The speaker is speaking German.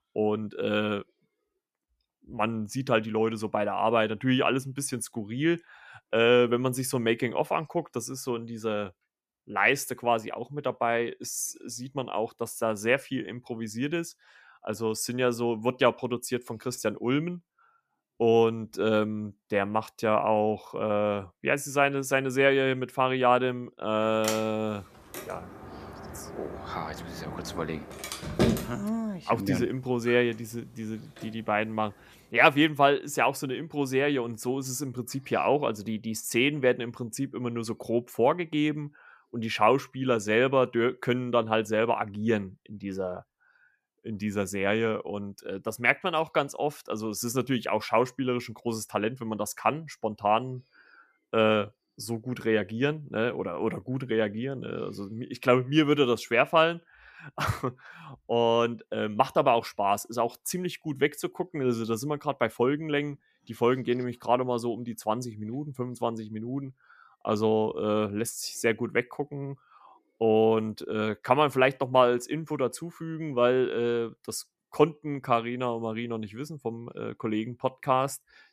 Und äh, man sieht halt die Leute so bei der Arbeit. Natürlich alles ein bisschen skurril. Äh, wenn man sich so Making of anguckt, das ist so in dieser. Leiste quasi auch mit dabei. Es sieht man auch, dass da sehr viel improvisiert ist. Also es sind ja so, wird ja produziert von Christian Ulmen und ähm, der macht ja auch, äh, wie heißt es seine, seine Serie mit Fariadim? Äh, ja, jetzt. Oha, jetzt muss ich, das aber kurz ah, ich auch ja kurz überlegen. Auch diese Impro-Serie, die die beiden machen. Ja, auf jeden Fall ist ja auch so eine Impro-Serie und so ist es im Prinzip ja auch. Also die, die Szenen werden im Prinzip immer nur so grob vorgegeben. Und die Schauspieler selber können dann halt selber agieren in dieser, in dieser Serie. Und äh, das merkt man auch ganz oft. Also es ist natürlich auch schauspielerisch ein großes Talent, wenn man das kann, spontan äh, so gut reagieren ne? oder, oder gut reagieren. Ne? Also ich glaube, mir würde das schwerfallen. Und äh, macht aber auch Spaß, ist auch ziemlich gut wegzugucken. Also da sind wir gerade bei Folgenlängen. Die Folgen gehen nämlich gerade mal so um die 20 Minuten, 25 Minuten. Also äh, lässt sich sehr gut weggucken und äh, kann man vielleicht noch mal als Info dazu weil äh, das konnten Karina und Marie noch nicht wissen vom äh, Kollegen Podcast,